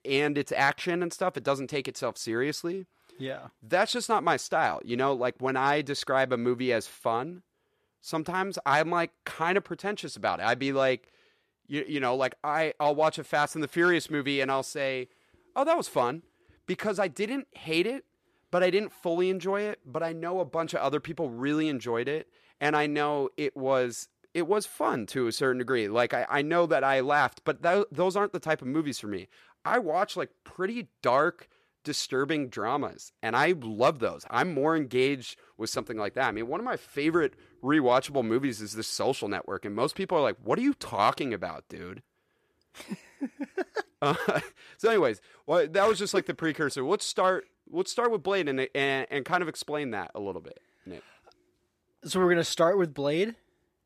and its action and stuff, it doesn't take itself seriously yeah that's just not my style you know like when i describe a movie as fun sometimes i'm like kind of pretentious about it i'd be like you, you know like I, i'll watch a fast and the furious movie and i'll say oh that was fun because i didn't hate it but i didn't fully enjoy it but i know a bunch of other people really enjoyed it and i know it was it was fun to a certain degree like i, I know that i laughed but th- those aren't the type of movies for me i watch like pretty dark Disturbing dramas, and I love those. I'm more engaged with something like that. I mean, one of my favorite rewatchable movies is The Social Network. And most people are like, "What are you talking about, dude?" uh, so, anyways, well, that was just like the precursor. Let's start. Let's start with Blade and and, and kind of explain that a little bit. Nick. So we're gonna start with Blade